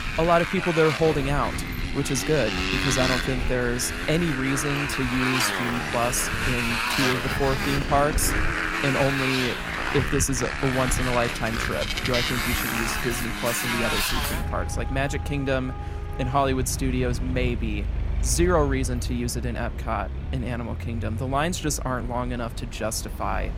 a lot of people that are holding out which is good because I don't think there's any reason to use Genie Plus in two of the four theme parks and only if this is a once in a lifetime trip. Do I think you should use Disney Plus in the other two theme parks like Magic Kingdom and Hollywood Studios maybe. Zero reason to use it in Epcot and Animal Kingdom. The lines just aren't long enough to justify